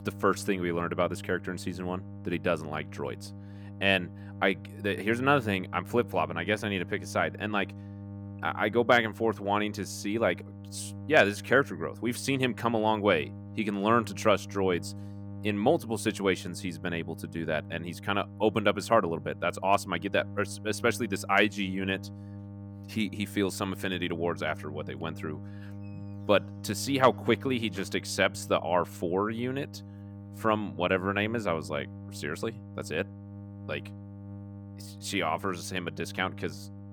the first thing we learned about this character in season one that he doesn't like droids? and i the, here's another thing i'm flip-flopping i guess i need to pick a side and like I, I go back and forth wanting to see like yeah this is character growth we've seen him come a long way he can learn to trust droids in multiple situations he's been able to do that and he's kind of opened up his heart a little bit that's awesome i get that especially this ig unit he, he feels some affinity towards after what they went through but to see how quickly he just accepts the r4 unit from whatever name is i was like seriously that's it like she offers him a discount because